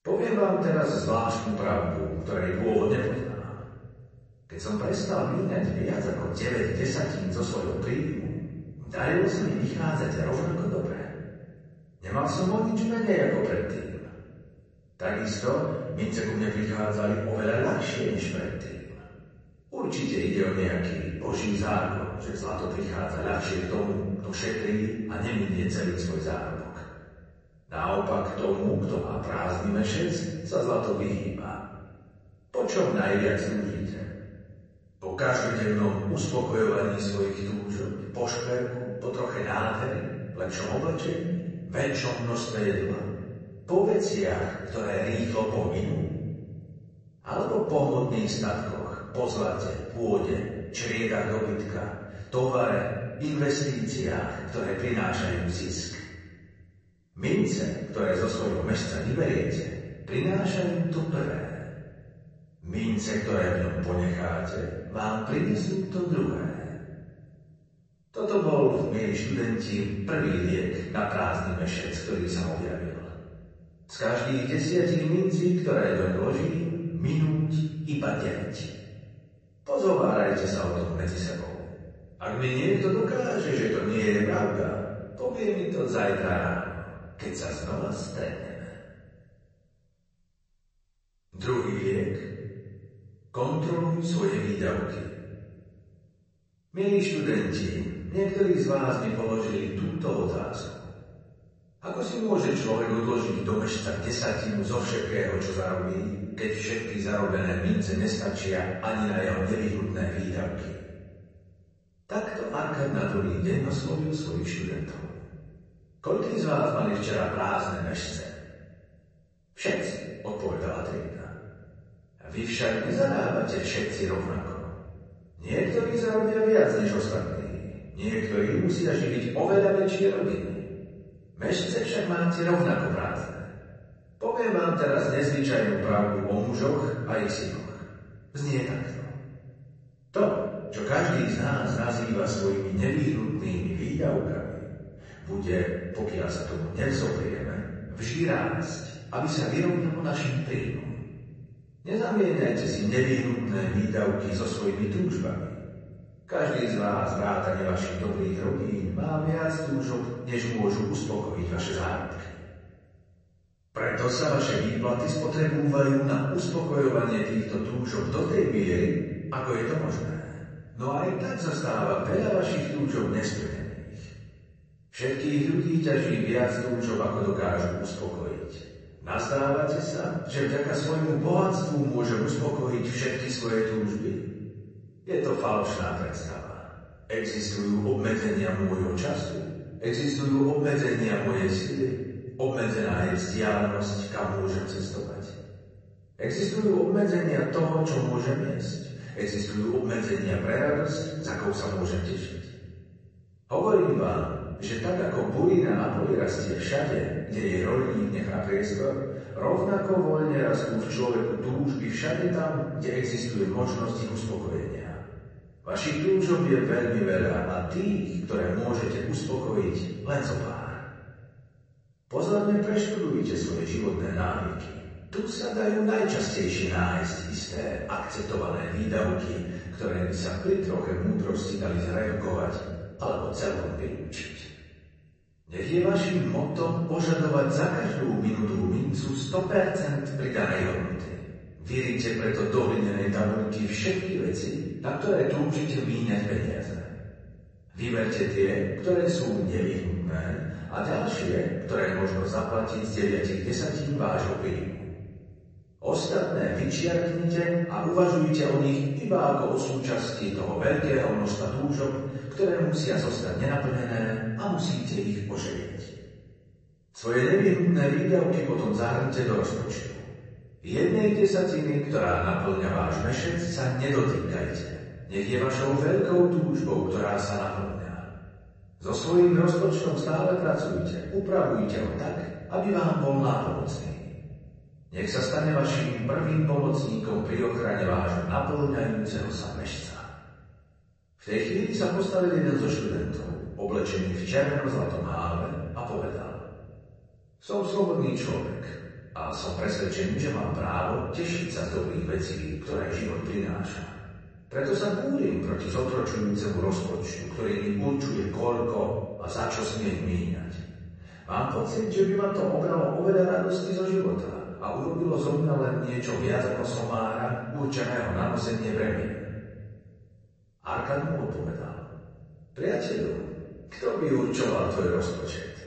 Poviem vám teraz zvláštnu pravdu, ktorej dôvod nepoznám. Keď som prestal míňať viac ako 9 desatín zo svojho príjmu, darilo sa mi vychádzať rovnako dobre. Nemal som o nič menej ako predtým. Takisto mince ku mne prichádzali oveľa ľahšie než predtým. Určite ide o nejaký boží zákon, že zlato prichádza ľahšie k tomu, kto šetrí a neminie celý svoj zárobok. Naopak tomu, kto má prázdny mešec, sa zlato vyhýba. Po čom najviac túžite? Po každodennom uspokojovaní svojich túžob, po šperku, po troche nádhery, lepšom oblečení, väčšom množstve jedla, po veciach, ktoré rýchlo pominú, alebo po hmotných statkoch, po zlate, pôde, čriedach dobytka, tovare, investíciách, ktoré prinášajú zisk. Mince, ktoré zo svojho mešca vyberiete, prinášajú to prvé. Mince, ktoré v ňom ponecháte, vám prinesú to druhé. Toto bol, milí študenti, Prvý liek na prázdny mešec, ktorý som objavil. Z každých desiatich mincí, ktoré je doň vložím, minúť iba devať. Pozhovárajte sa o tom medzi sebou. Ak mi niekto dokáže, že to nie je pravda, povie mi to zajtra ráno, keď sa znova stretneme. Druhý liek. Kontroluj svoje výdavky. Milí študenti, niektorí z vás mi položili túto otázku. Ako si môže človek odložiť do mešca desatinu zo všetkého, čo zarobí, keď všetky zarobené mince nestačia ani na jeho nevyhnutné výdavky? Takto Arkad na druhý deň oslovil svojich študentov. Koľký z vás mali včera prázdne mešce? Všetci, odpovedala trieda. Vy však nezarábate všetci rovnako, Niektorí zarobia viac než ostatní. Niektorí musia živiť oveľa väčšie rodiny. Mešce však máte rovnako prázdne. Poviem vám teraz nezvyčajnú pravdu o mužoch a ich synoch. Znie takto. To, čo každý z nás nazýva svojimi nevyhnutnými výdavkami, bude, pokiaľ sa tomu nevzoprieme, vždy rásť, aby sa vyrovnalo našim príjmom. Nezamieňajte si nevyhnutné výdavky so svojimi túžbami. Každý z vás vrátane vašich dobrých rodín má viac túžob, než môžu uspokojiť vaše zárobky. Preto sa vaše výplaty spotrebúvajú na uspokojovanie týchto túžob do tej miery, ako je to možné. No aj tak zostáva veľa vašich túžob nesplnených. Všetkých ľudí ťaží viac túžob, ako dokážu uspokojiť. Nazdávate sa, že vďaka svojmu bohatstvu môžem uspokojiť všetky svoje túžby? Je to falošná predstava. Existujú obmedzenia môjho času? Existujú obmedzenia mojej sily? Obmedzená je vzdialenosť, kam môžem cestovať? Existujú obmedzenia toho, čo môžem jesť? Existujú obmedzenia pre radosť, za kou sa môžem tešiť? Hovorím vám, že tak ako burína na poli rastie všade, kde jej roľník nechá priestor, rovnako voľne rastú v človeku túžby všade tam, kde existuje možnosť ich uspokojenia. Vašich túžob je veľmi veľa a tých, ktoré môžete uspokojiť, len zo pár. Pozorne preštudujte svoje životné návyky. Tu sa dajú najčastejšie nájsť isté akceptované výdavky, ktoré by sa pri troche múdrosti dali zredukovať alebo celkom vylúčiť. Nech je vašim motom požadovať za každú minutú mincu 100% pridanej hodnoty. Vyrite preto do tabuľky všetky veci, na ktoré túžite míňať peniaze. Vyberte tie, ktoré sú nevyhnutné a ďalšie, ktoré možno zaplatiť z 9 desatín vášho príjmu. Ostatné vyčiarknite a uvažujte o nich iba ako o súčasti toho veľkého množstva túžob, ktoré musia zostať nenaplnené a musíte ich oželieť. Svoje nevyhnutné výdavky potom zahrňte do rozpočtu. Jednej desatiny, ktorá naplňa váš mešec, sa nedotýkajte. Nech je vašou veľkou túžbou, ktorá sa naplňa. So svojím rozpočtom stále pracujte, upravujte ho tak, aby vám bol nápomocný. Nech sa stane vaším prvým pomocníkom pri ochrane vášho naplňajúceho sa mešca. V tej chvíli sa postavil jeden zo študentov, oblečený v červeno-zlatom háve, a povedal. Som slobodný človek a som presvedčený, že mám právo tešiť sa z dobrých vecí, ktoré život prináša. Preto sa búrim proti zotročujúcemu rozpočtu, ktorý mi určuje, koľko a za čo smiem míňať. Mám pocit, že by ma to obralo oveľa radosti zo života a urobilo zo mňa len niečo viac ako somára určeného nanosenie bremien. Arkad mu odpovedal. Priateľu, kto by určoval tvoj rozpočet?